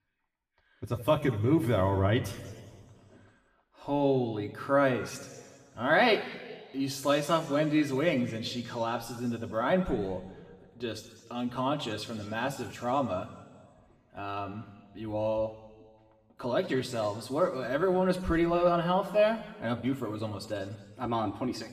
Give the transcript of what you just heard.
It's a fucking move there, all right. Holy Christ! All right, you slice off Wendy's wings and she collapses into the brine pool, just unconscious from the massive trauma. Um, you all collect yourselves. What? Are, everyone is pretty low on health there. I know Buford was almost dead. I'm on twenty